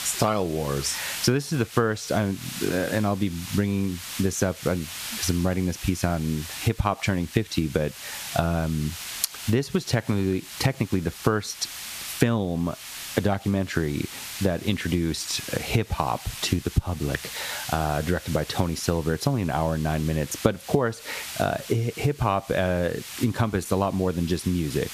Style Wars. So this is the first I'm, uh, and I'll be bringing this up because uh, I'm writing this piece on hip hop turning 50. But um, this was technically technically the first film, a documentary that introduced hip hop to the public uh, directed by Tony Silver. It's only an hour and nine minutes. But of course, uh, hip hop uh, encompassed a lot more than just music.